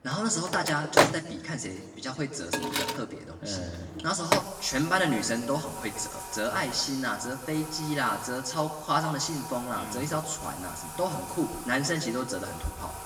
然后那时候大家就是在比看谁比较会折什么比较特别的东西。哎、那时候全班的女生都很会折，折爱心呐、啊，折飞机啦、啊，折超夸张的信封啦、啊嗯，折一艘船呐、啊，什么都很酷、嗯。男生其实都折得很土炮